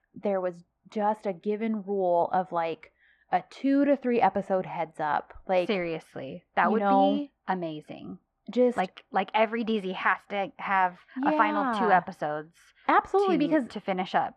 there was just a given rule of like a two to three episode heads up like seriously that would know, be amazing just like like every DZ has to have yeah. a final two episodes, absolutely to, because to finish up.